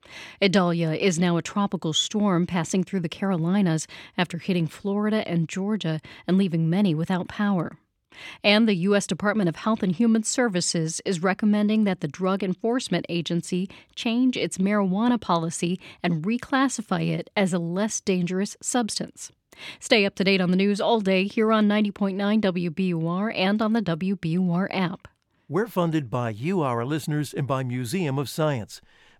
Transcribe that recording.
Idalia is now a tropical storm passing through the Carolinas after hitting Florida and Georgia and leaving many without power and the US Department of Health and Human Services is recommending that the Drug Enforcement Agency change its marijuana policy and reclassify it as a less dangerous substance. Stay up to date on the news all day here on 90.9 WBUR and on the WBUR app. We're funded by you our listeners and by Museum of Science.